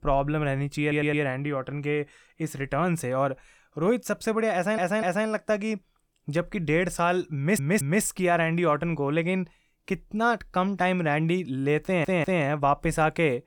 रहनी चाहिए Randy Orton के इस रिटर्न से और रोहित सबसे बढ़िया ऐसा नहीं लगता कि जबकि डेढ़ साल मिस किया रैंडी ऑटन को लेकिन कितना कम टाइम रैंडी लेते हैं वापस आके